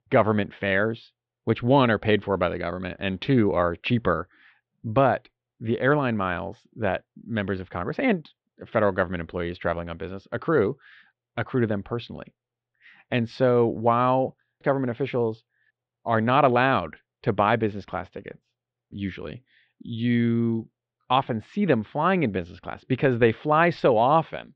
government fares, which one are paid for by the government, and two are cheaper. But the airline miles that members of Congress and federal government employees traveling on business accrue, accrue to them personally. And so while government officials are not allowed to buy business class tickets, usually, you often see them flying in business class because they fly so often